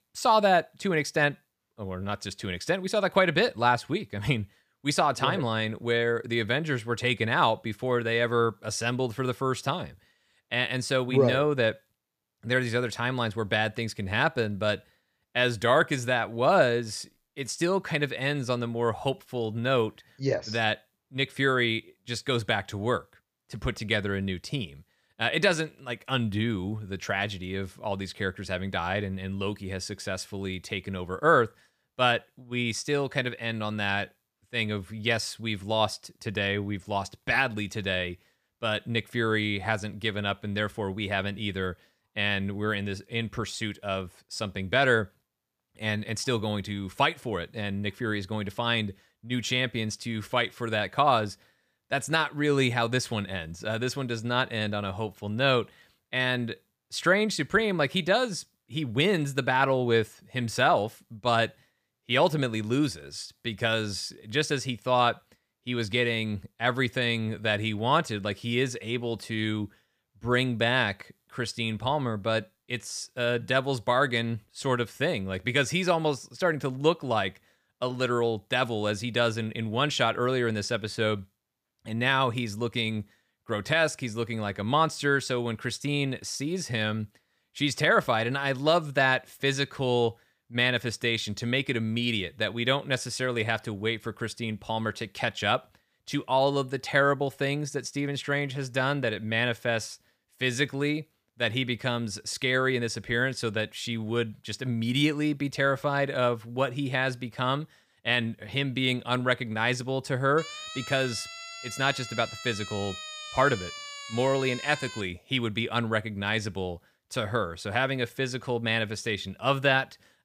saw that to an extent, or not just to an extent, we saw that quite a bit last week. I mean, we saw a timeline right. where the Avengers were taken out before they ever assembled for the first time. And, and so we right. know that there are these other timelines where bad things can happen. But as dark as that was, it still kind of ends on the more hopeful note yes. that Nick Fury just goes back to work to put together a new team. Uh, it doesn't like undo the tragedy of all these characters having died and and Loki has successfully taken over earth but we still kind of end on that thing of yes we've lost today we've lost badly today but Nick Fury hasn't given up and therefore we haven't either and we're in this in pursuit of something better and and still going to fight for it and Nick Fury is going to find new champions to fight for that cause that's not really how this one ends., uh, this one does not end on a hopeful note. and strange Supreme, like he does he wins the battle with himself, but he ultimately loses because just as he thought he was getting everything that he wanted, like he is able to bring back Christine Palmer. but it's a devil's bargain sort of thing, like because he's almost starting to look like a literal devil as he does in in one shot earlier in this episode. And now he's looking grotesque. He's looking like a monster. So when Christine sees him, she's terrified. And I love that physical manifestation to make it immediate that we don't necessarily have to wait for Christine Palmer to catch up to all of the terrible things that Stephen Strange has done, that it manifests physically, that he becomes scary in this appearance, so that she would just immediately be terrified of what he has become and him being unrecognizable to her because. It's not just about the physical part of it. Morally and ethically, he would be unrecognizable to her. So, having a physical manifestation of that,